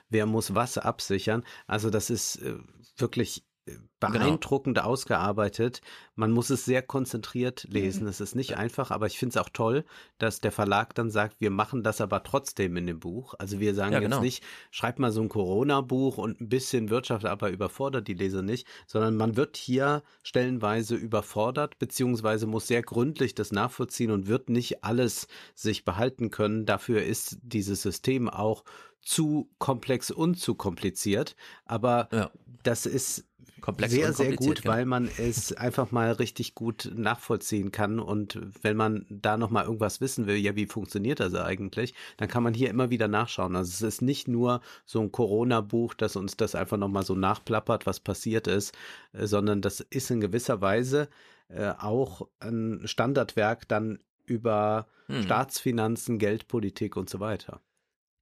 Wer muss was absichern? Also das ist wirklich beeindruckend genau. ausgearbeitet. Man muss es sehr konzentriert lesen. Es ist nicht einfach, aber ich finde es auch toll, dass der Verlag dann sagt, wir machen das aber trotzdem in dem Buch. Also wir sagen ja, jetzt genau. nicht, schreib mal so ein Corona-Buch und ein bisschen Wirtschaft, aber überfordert die Leser nicht, sondern man wird hier stellenweise überfordert, beziehungsweise muss sehr gründlich das nachvollziehen und wird nicht alles sich behalten können. Dafür ist dieses System auch zu komplex und zu kompliziert. Aber ja. das ist Komplexes sehr sehr gut, ja. weil man es einfach mal richtig gut nachvollziehen kann und wenn man da noch mal irgendwas wissen will, ja wie funktioniert das eigentlich, dann kann man hier immer wieder nachschauen. Also es ist nicht nur so ein Corona-Buch, dass uns das einfach noch mal so nachplappert, was passiert ist, sondern das ist in gewisser Weise auch ein Standardwerk dann über hm. Staatsfinanzen, Geldpolitik und so weiter.